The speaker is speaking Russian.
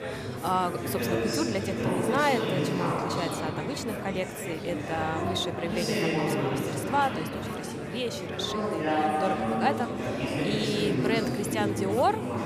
Собственно, кутюр для тех, кто не знает, чем он отличается от обычных коллекций, это высшее проявление портновского мастерства то есть очень красивые вещи, расшитые, дорого-богато. И бренд Кристиан Диор